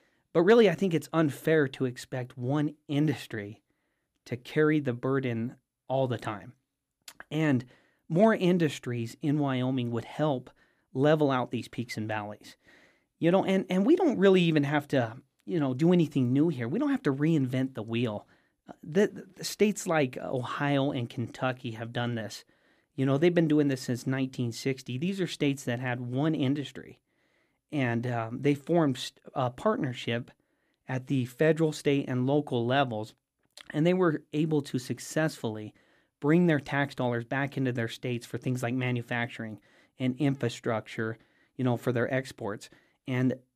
but really I think it's unfair to expect one industry to carry the burden all the time. And more industries in Wyoming would help level out these peaks and valleys, you know. And, and we don't really even have to you know do anything new here. We don't have to reinvent the wheel. The, the states like Ohio and Kentucky have done this, you know. They've been doing this since 1960. These are states that had one industry, and um, they formed a partnership at the federal, state, and local levels, and they were able to successfully bring their tax dollars back into their states for things like manufacturing and infrastructure, you know, for their exports. and